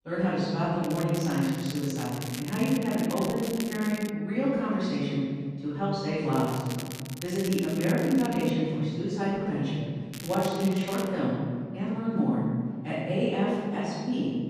learn how to spot the warning signs for suicide and how you can have an open caring real conversation to help save lives visit the american foundation for suicide prevention to watch the new short film and learn more at